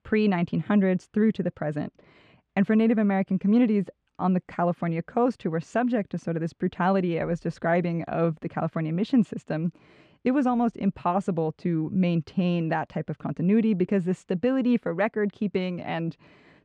pre 1900s through to the present. And for Native American communities, on the California coast, who were subject to sort of this brutality I was describing of the California mission system, it was almost impossible to maintain that type of continuity because the stability for record keeping and